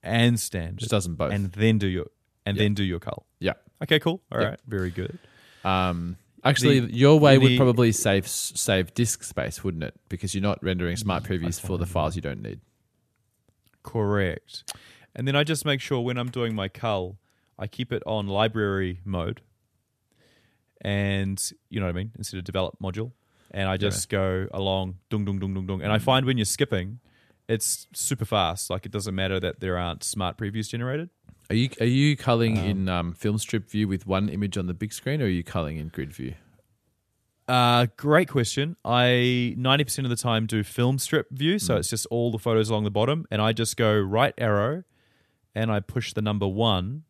And standard. just doesn't both. And then do your and yep. then do your cull. Yeah. Okay, cool. All yep. right. Very good. Um, actually the, your way the, would probably save save disk space, wouldn't it? Because you're not rendering smart previews for know. the files you don't need. Correct. And then I just make sure when I'm doing my cull, I keep it on library mode. And you know what I mean? Instead of develop module, and I just yeah. go along dung dung dung dung dung and I find when you're skipping, it's super fast, like it doesn't matter that there aren't smart previews generated. Are you, are you culling um, in um, film strip view with one image on the big screen or are you culling in grid view? Uh, great question. I 90% of the time do film strip view. Mm-hmm. So it's just all the photos along the bottom. And I just go right arrow and I push the number one